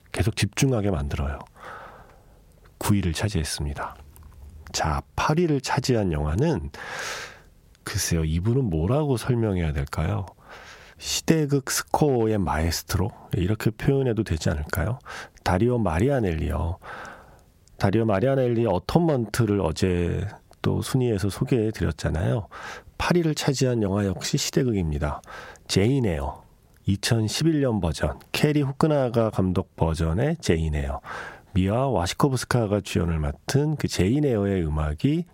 계속 집중하게 만들어요. 9위를 차지했습니다. 자, 8위를 차지한 영화는 글쎄요, 이분은 뭐라고 설명해야 될까요? 시대극 스코어의 마에스트로. 이렇게 표현해도 되지 않을까요? 다리오 마리아넬리어. 다리오 마리아넬리의 어톰먼트를 어제 또 순위에서 소개해드렸잖아요. 8위를 차지한 영화 역시 시대극입니다. 제이네어. 2011년 버전. 케리 후크나가 감독 버전의 제이네어. 미아 와시코브스카가 주연을 맡은 그 제이네어의 음악이